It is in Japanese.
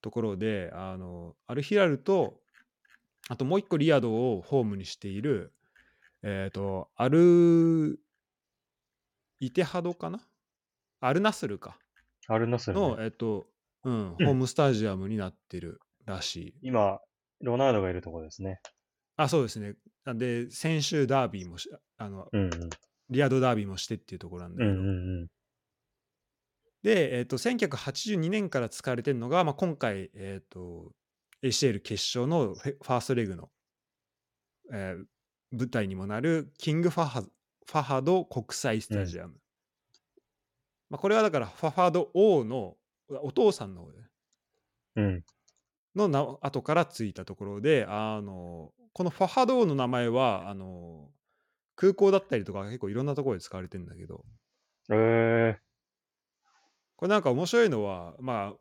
ころであの、アルヒラルと、あともう一個リヤドをホームにしている、えー、とアル・イテハドかなアルナスルか。アルナスル、ね、の、えーとうんうん、ホームスタジアムになってるらしい。今、ロナウドがいるところですね。あそうですね。なんで、先週ダービーもしあの、うんうん、リアドダービーもしてっていうところなんだけど。うんうんうん、で、えっ、ー、と、1982年から使われてるのが、まあ、今回、えっ、ー、と、ACL 決勝のフ,ファーストレグの、えー、舞台にもなる、キングファハ・ファハド国際スタジアム。うんまあ、これはだから、ファハド王の、お父さんの方で、うん、のな後から着いたところで、あーのー、このファハド王の名前はあのー、空港だったりとか結構いろんなところで使われてるんだけど、えー、これなんか面白いのはまあ